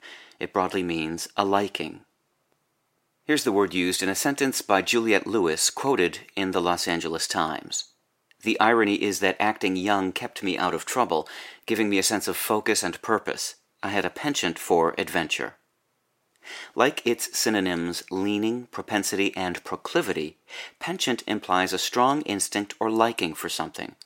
It broadly means a liking. Here's the word used in a sentence by Juliette Lewis, quoted in the Los Angeles Times. The irony is that acting young kept me out of trouble, giving me a sense of focus and purpose. I had a penchant for adventure. Like its synonyms, leaning, propensity, and proclivity, penchant implies a strong instinct or liking for something.